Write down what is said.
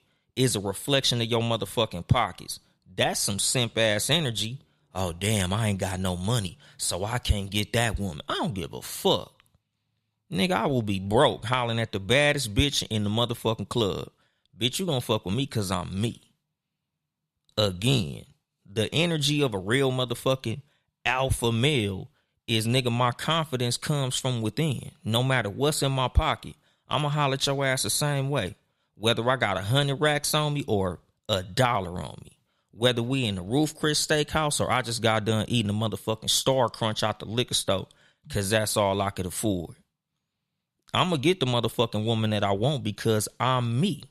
is a reflection of your motherfucking pockets. That's some simp ass energy. Oh damn, I ain't got no money. So I can't get that woman. I don't give a fuck. Nigga, I will be broke hollin' at the baddest bitch in the motherfucking club. Bitch, you gonna fuck with me because I'm me. Again, the energy of a real motherfuckin'. Alpha male is nigga. My confidence comes from within, no matter what's in my pocket. I'm gonna holler at your ass the same way, whether I got a hundred racks on me or a dollar on me, whether we in the roof steak steakhouse or I just got done eating a motherfucking star crunch out the liquor store because that's all I could afford. I'm gonna get the motherfucking woman that I want because I'm me.